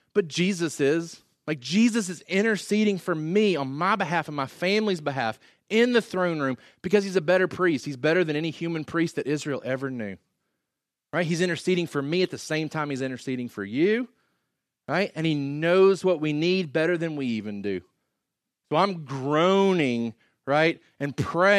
but jesus is like jesus is interceding for me on my behalf and my family's behalf in the throne room because he's a better priest he's better than any human priest that israel ever knew right he's interceding for me at the same time he's interceding for you right and he knows what we need better than we even do so i'm groaning right and